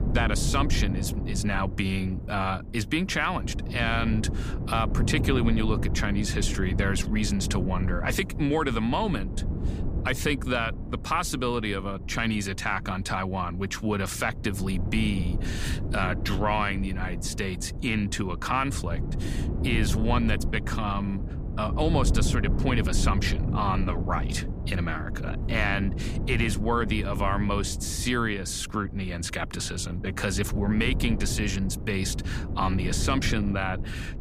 that assumption is, is now being, uh, is being challenged. And uh, particularly when you look at Chinese history, there's reasons to wonder. I think more to the moment, I think that the possibility of a Chinese attack on Taiwan, which would effectively be uh, drawing the United States into a conflict, is one that's become uh, almost a sort of point of assumption on the right. In America, and it is worthy of our most serious scrutiny and skepticism. Because if we're making decisions based on the assumption that